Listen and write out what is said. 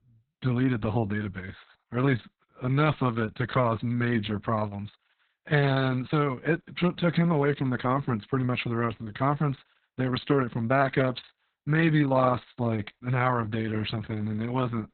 deleted the whole database, or at least enough of it to cause major problems. And so it t- took him away from the conference pretty much for the rest of the conference. They restored it from backups, maybe lost like an hour of data or something. And it wasn't